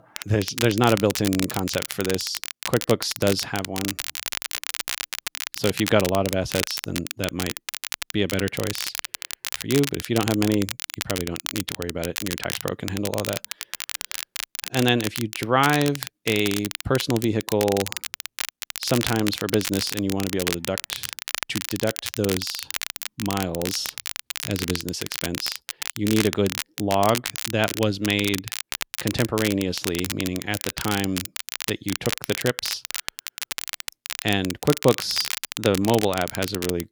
there's there's not a built-in concept for this. QuickBooks does have one. So if you've got a lot of assets, then that might be a better choice for you, but if you don't have many, you probably don't need to worry about it and your tax pro can handle all that. And then if you drive a personal vehicle sometimes for business and you want to be able to deduct to deduct those miles as a business expense, you need a good log that was made contemporaneously meaning at the time that you took the trips and quickbooks the mobile app has a really